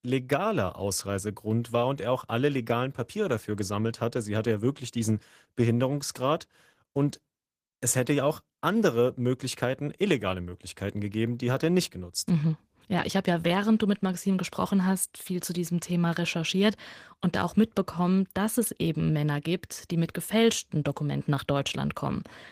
legaler Ausreisegrund war und er auch alle legalen Papiere dafür gesammelt hatte. Sie hatte ja wirklich diesen Behinderungsgrad. Und es hätte ja auch andere Möglichkeiten, illegale Möglichkeiten gegeben, die hat er nicht genutzt. Mhm. Ja, ich habe ja während du mit Maxim gesprochen hast viel zu diesem Thema recherchiert und da auch mitbekommen, dass es eben Männer gibt, die mit gefälschten Dokumenten nach Deutschland kommen.